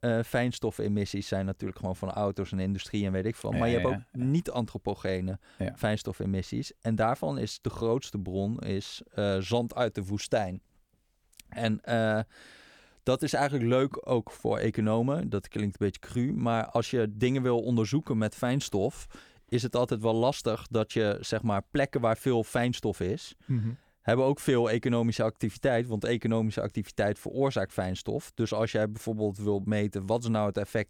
fijnstofemissies zijn natuurlijk gewoon van de auto's en de industrie en weet ik veel. Ja, maar je ja, hebt ook ja. niet-antropogene ja. fijnstofemissies. En daarvan is de grootste bron is, uh, zand uit de woestijn. En uh, dat is eigenlijk leuk ook voor economen. Dat klinkt een beetje cru. Maar als je dingen wil onderzoeken met fijnstof. Is het altijd wel lastig dat je zeg maar plekken waar veel fijnstof is, mm-hmm. hebben ook veel economische activiteit. Want economische activiteit veroorzaakt fijnstof. Dus als jij bijvoorbeeld wilt meten wat is nou het